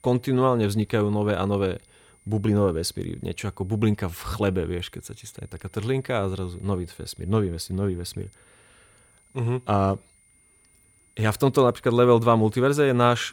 kontinuálne vznikajú nové a nové bublinové vesmíry. Niečo ako bublinka v chlebe, vieš, keď sa ti stane taká trhlinka a zrazu nový vesmír, nový vesmír, nový vesmír. Uh-huh. A ja v tomto napríklad level 2 multiverze je náš